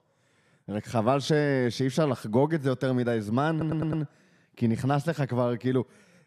רק חבל ש, שאי אפשר לחגוג את זה יותר מדי זמן, כי נכנס לך כבר כאילו,